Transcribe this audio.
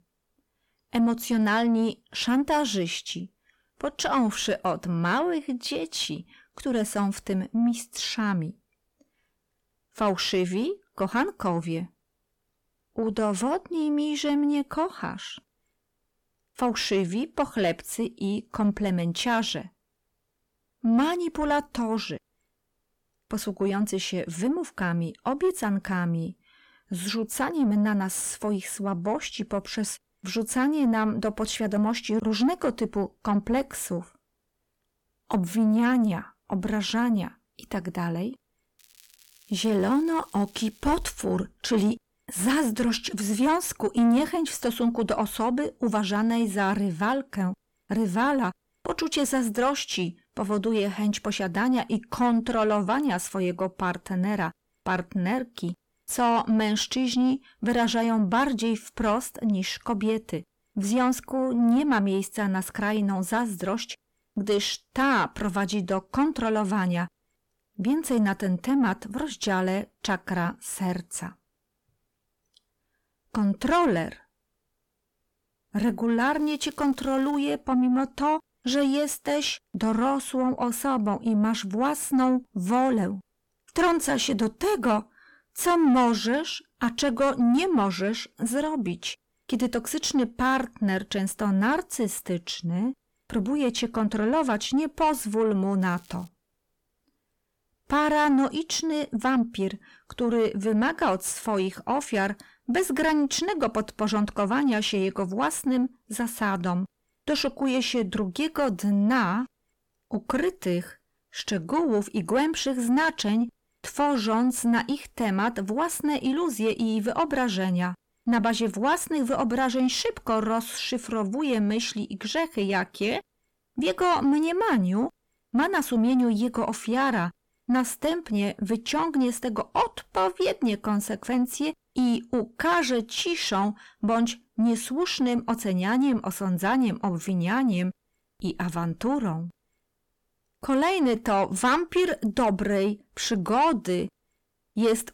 Emocjonalni szantażyści, począwszy od małych dzieci, które są w tym mistrzami. Fałszywi kochankowie. Udowodnij mi, że mnie kochasz. Fałszywi pochlebcy i komplemenciarze. Manipulatorzy. Posługujący się wymówkami, obiecankami, zrzucaniem na nas swoich słabości poprzez Wrzucanie nam do podświadomości różnego typu kompleksów, obwiniania, obrażania itd. Zielono oki potwór, czyli zazdrość w związku i niechęć w stosunku do osoby uważanej za rywalkę, rywala, poczucie zazdrości powoduje chęć posiadania i kontrolowania swojego partnera, partnerki. Co mężczyźni wyrażają bardziej wprost niż kobiety. W związku nie ma miejsca na skrajną zazdrość, gdyż ta prowadzi do kontrolowania. Więcej na ten temat w rozdziale czakra serca. Kontroler regularnie cię kontroluje, pomimo to, że jesteś dorosłą osobą i masz własną wolę, wtrąca się do tego. Co możesz, a czego nie możesz zrobić, kiedy toksyczny partner, często narcystyczny, próbuje cię kontrolować, nie pozwól mu na to. Paranoiczny wampir, który wymaga od swoich ofiar bezgranicznego podporządkowania się jego własnym zasadom, doszukuje się drugiego dna, ukrytych szczegółów i głębszych znaczeń. Tworząc na ich temat własne iluzje i wyobrażenia, na bazie własnych wyobrażeń szybko rozszyfrowuje myśli i grzechy, jakie, w jego mniemaniu, ma na sumieniu jego ofiara, następnie wyciągnie z tego odpowiednie konsekwencje i ukaże ciszą bądź niesłusznym ocenianiem, osądzaniem, obwinianiem i awanturą. Kolejny to wampir dobrej przygody. Jest